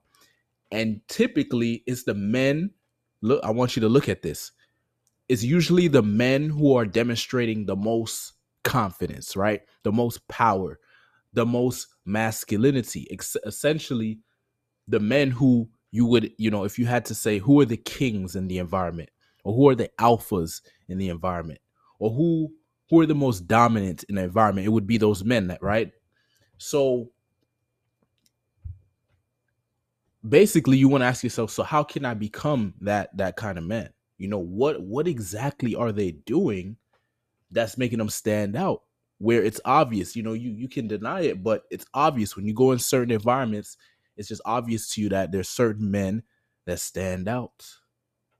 And typically it's the men, look, I want you to look at this. It's usually the men who are demonstrating the most. Confidence, right? The most power, the most masculinity. Ex- essentially, the men who you would, you know, if you had to say, who are the kings in the environment, or who are the alphas in the environment, or who who are the most dominant in the environment, it would be those men, that, right? So, basically, you want to ask yourself: So, how can I become that that kind of man? You know what what exactly are they doing? That's making them stand out. Where it's obvious, you know, you you can deny it, but it's obvious when you go in certain environments. It's just obvious to you that there's certain men that stand out.